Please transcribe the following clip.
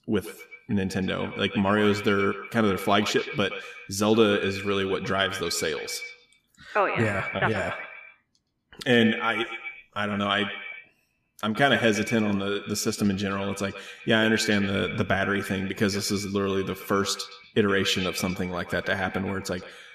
with Nintendo, like Mario's their kind of their flagship, but Zelda is really what drives those sales, oh yeah yeah, uh, yeah. and i I don't know i I'm kind of hesitant on the the system in general, it's like, yeah, I understand the the battery thing because this is literally the first iteration of something like that to happen where it's like,